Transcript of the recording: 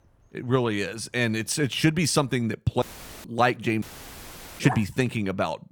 It really is. And it's it should be something that players like James should be thinking about